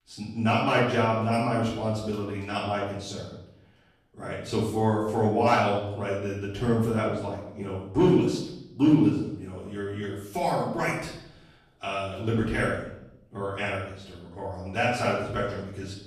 not my job, not my responsibility, not my concern. Right, and so for for a while, right, the the term for that was like you know brutalist, brutalism. You know, you're you're far right, uh, libertarian or anarchist or or on that side of the spectrum because